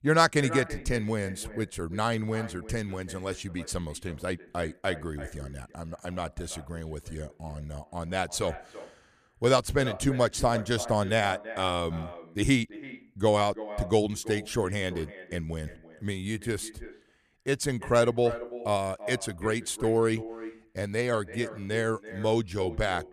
You're not going to get to ten wins, which are nine wins or ten wins, unless you beat some of those teams. I, I, I agree with you on that. I'm I'm not disagreeing with you on uh, on that. So, without spending too much time just on that, um, the Heat go out to Golden State shorthanded and win. I mean, you just it's incredible. Uh, it's a great story, and they are getting their mojo back